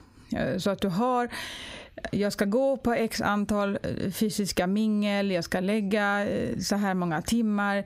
så att du har... Jag ska gå på x antal fysiska mingel, jag ska lägga så här många timmar